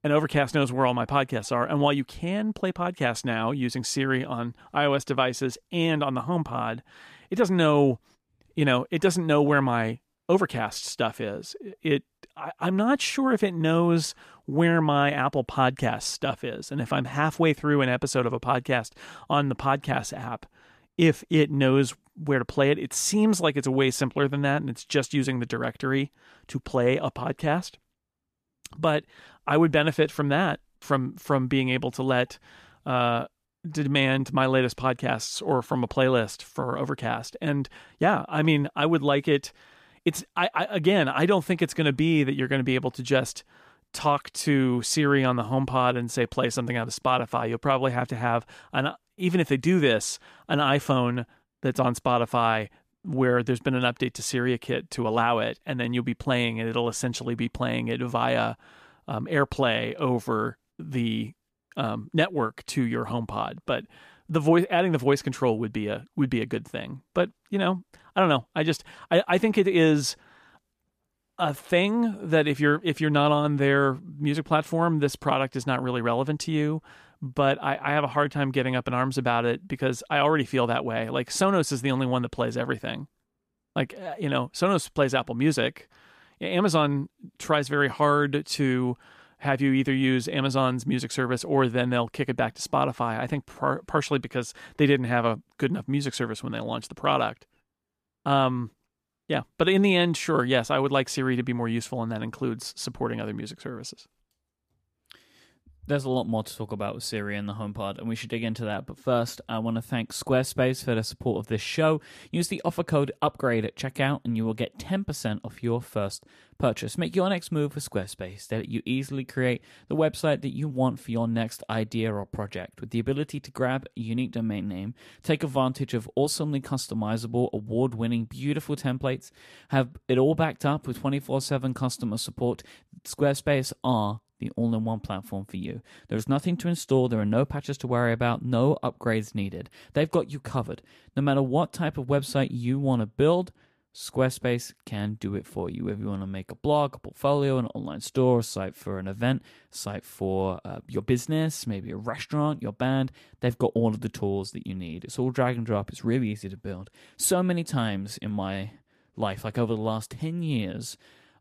and Overcast knows where all my podcasts are. And while you can play podcasts now using Siri on iOS devices and on the HomePod, it doesn't know, you know, it doesn't know where my Overcast stuff is. It I, I'm not sure if it knows where my Apple Podcast stuff is. And if I'm halfway through an episode of a podcast on the podcast app, if it knows where where to play it. It seems like it's a way simpler than that, and it's just using the directory to play a podcast. But I would benefit from that from from being able to let uh, demand my latest podcasts or from a playlist for overcast. And, yeah, I mean, I would like it. It's i, I again, I don't think it's going to be that you're going to be able to just talk to Siri on the home pod and say, play something out of Spotify. You'll probably have to have an even if they do this, an iPhone. That's on Spotify where there's been an update to Syria kit to allow it. And then you'll be playing it. It'll essentially be playing it via um, airplay over the um, network to your home pod. But the voice adding the voice control would be a would be a good thing. But, you know, I don't know. I just I, I think it is. A thing that if you're if you're not on their music platform, this product is not really relevant to you. But I, I have a hard time getting up in arms about it because I already feel that way. Like Sonos is the only one that plays everything. Like you know, Sonos plays Apple Music. Amazon tries very hard to have you either use Amazon's music service or then they'll kick it back to Spotify. I think par- partially because they didn't have a good enough music service when they launched the product. Um. Yeah. But in the end, sure, yes. I would like Siri to be more useful, and that includes supporting other music services. There's a lot more to talk about with Siri and the home part and we should dig into that. But first I wanna thank Squarespace for their support of this show. Use the offer code upgrade at checkout and you will get ten percent off your first purchase. Make your next move for Squarespace, that you easily create the website that you want for your next idea or project with the ability to grab a unique domain name, take advantage of awesomely customizable, award-winning, beautiful templates, have it all backed up with twenty four seven customer support. Squarespace are... The all-in-one platform for you. There is nothing to install. There are no patches to worry about. No upgrades needed. They've got you covered. No matter what type of website you want to build, Squarespace can do it for you. If you want to make a blog, a portfolio, an online store, a site for an event, a site for uh, your business, maybe a restaurant, your band, they've got all of the tools that you need. It's all drag and drop. It's really easy to build. So many times in my life, like over the last ten years.